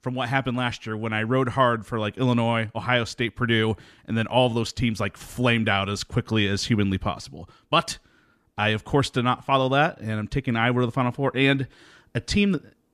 from what happened last year when i rode hard for like illinois ohio state purdue and then all of those teams like flamed out as quickly as humanly possible but i of course did not follow that and i'm taking Iowa to the final four and a team